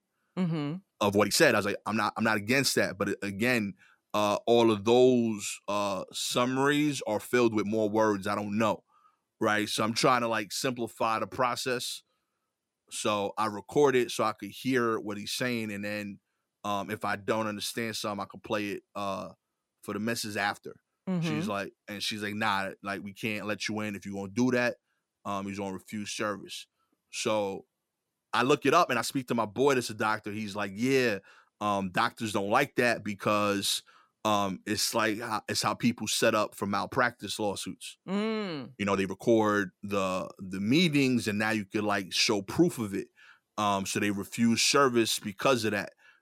mm-hmm. of what he said. I was like, I'm not. I'm not against that, but again. Uh, all of those uh summaries are filled with more words I don't know. Right. So I'm trying to like simplify the process. So I record it so I could hear what he's saying. And then um if I don't understand something, I could play it uh for the misses after. Mm-hmm. She's like, and she's like, nah, like we can't let you in if you're gonna do that. Um he's gonna refuse service. So I look it up and I speak to my boy, that's a doctor. He's like, Yeah, um, doctors don't like that because um, it's like how, it's how people set up for malpractice lawsuits. Mm. You know they record the the meetings and now you could like show proof of it. Um so they refuse service because of that.